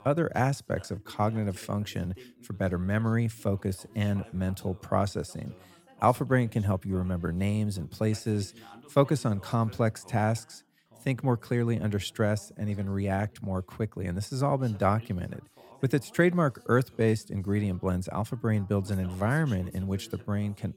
other aspects of cognitive function for better memory, focus, and mental processing. AlphaBrain can help you remember names and places, focus on complex tasks, think more clearly under stress, and even react more quickly. And this has all been documented. With its trademark earth based ingredient blends, AlphaBrain builds an environment in which the brain can